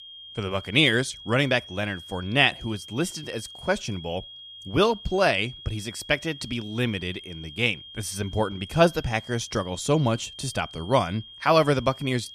For the Buccaneers, running back Leonard Fournette, who is listed as questionable, will play but he's expected to be limited in the game this is important because the Packers struggle so much to stop the run however the Buccaneers